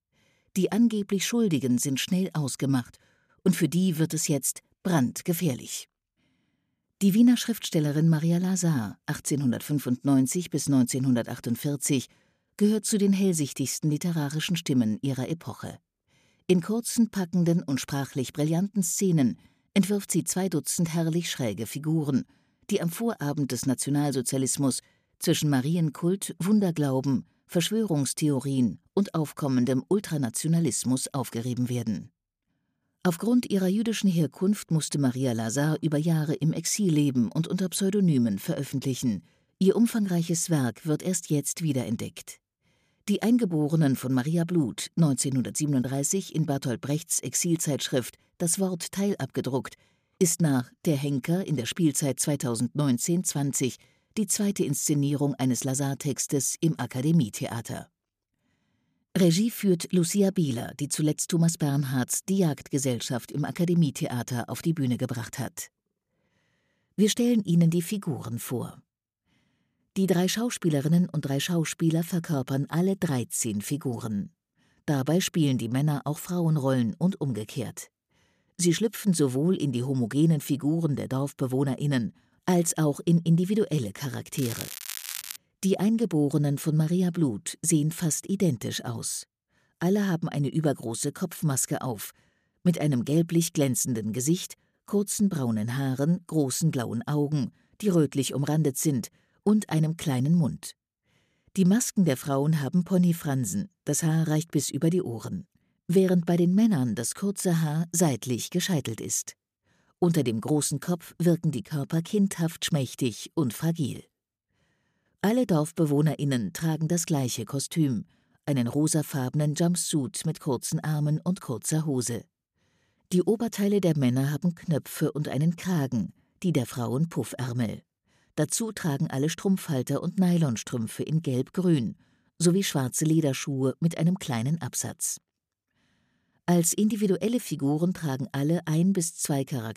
Die angeblich Schuldigen sind schnell ausgemacht und für die wird es jetzt brandgefährlich. Die Wiener Schriftstellerin Maria Lazar, 1895 bis 1948, gehört zu den hellsichtigsten literarischen Stimmen ihrer Epoche. In kurzen, packenden und sprachlich brillanten Szenen entwirft sie zwei Dutzend herrlich schräge Figuren, die am Vorabend des Nationalsozialismus zwischen Marienkult, Wunderglauben, Verschwörungstheorien und aufkommendem Ultranationalismus aufgerieben werden. Aufgrund ihrer jüdischen Herkunft musste Maria Lazar über Jahre im Exil leben und unter Pseudonymen veröffentlichen. Ihr umfangreiches Werk wird erst jetzt wiederentdeckt. Die Eingeborenen von Maria Blut 1937 in Barthold Brechts Exilzeitschrift Das Wort Teil abgedruckt ist nach Der Henker in der Spielzeit 2019-20 die zweite Inszenierung eines Lazartextes im Akademietheater. Regie führt Lucia Bieler, die zuletzt Thomas Bernhards Die Jagdgesellschaft im Akademietheater auf die Bühne gebracht hat. Wir stellen Ihnen die Figuren vor. Die drei Schauspielerinnen und drei Schauspieler verkörpern alle 13 Figuren. Dabei spielen die Männer auch Frauenrollen und umgekehrt. Sie schlüpfen sowohl in die homogenen Figuren der DorfbewohnerInnen als auch in individuelle Charaktere. Die Eingeborenen von Maria Blut sehen fast identisch aus. Alle haben eine übergroße Kopfmaske auf, mit einem gelblich glänzenden Gesicht, kurzen braunen Haaren, großen blauen Augen, die rötlich umrandet sind und einem kleinen Mund. Die Masken der Frauen haben Ponyfransen, das Haar reicht bis über die Ohren, während bei den Männern das kurze Haar seitlich gescheitelt ist. Unter dem großen Kopf wirken die Körper kindhaft schmächtig und fragil. Alle Dorfbewohnerinnen tragen das gleiche Kostüm, einen rosafarbenen Jumpsuit mit kurzen Armen und kurzer Hose. Die Oberteile der Männer haben Knöpfe und einen Kragen, die der Frauen Puffärmel. Dazu tragen alle Strumpfhalter und Nylonstrümpfe in Gelb-Grün sowie schwarze Lederschuhe mit einem kleinen Absatz. Als individuelle Figuren tragen alle ein bis zwei